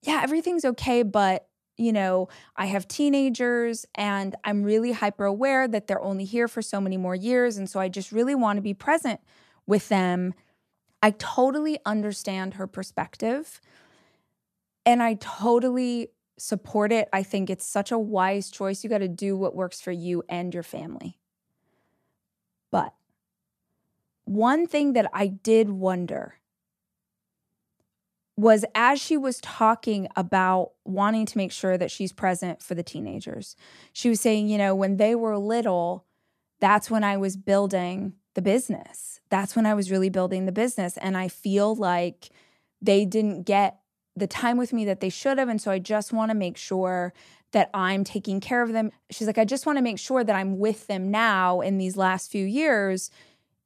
yeah, everything's okay, but, you know, I have teenagers and I'm really hyper aware that they're only here for so many more years. And so I just really wanna be present with them. I totally understand her perspective and I totally support it. I think it's such a wise choice. You got to do what works for you and your family. But one thing that I did wonder was as she was talking about wanting to make sure that she's present for the teenagers, she was saying, you know, when they were little, that's when I was building the business. That's when I was really building the business and I feel like they didn't get the time with me that they should have and so I just want to make sure that I'm taking care of them. She's like I just want to make sure that I'm with them now in these last few years